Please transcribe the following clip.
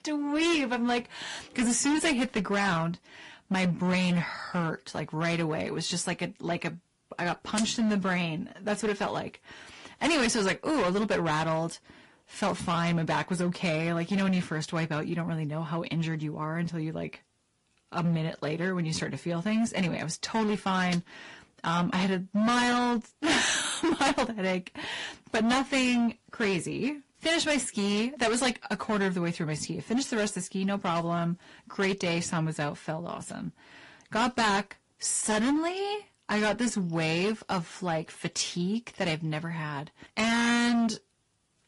dweeb. I'm like, because as soon as I hit the ground, my brain hurt like right away. It was just like a like a I got punched in the brain. That's what it felt like. Anyway, so I was like, ooh, a little bit rattled. Felt fine. My back was okay. Like you know, when you first wipe out, you don't really know how injured you are until you like. A minute later, when you start to feel things. Anyway, I was totally fine. Um, I had a mild, mild headache, but nothing crazy. Finished my ski. That was like a quarter of the way through my ski. Finished the rest of the ski, no problem. Great day. Sun was out. Felt awesome. Got back. Suddenly, I got this wave of like fatigue that I've never had. And